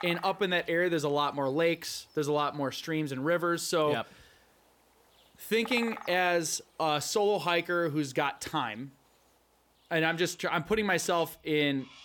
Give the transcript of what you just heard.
And up in that area, there's a lot more lakes, there's a lot more streams and rivers. So yep. thinking as a solo hiker who's got time, and I'm just, I'm putting myself in,